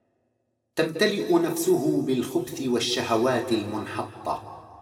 تمتلئ نفسه بالخبث والشهوات المنحطه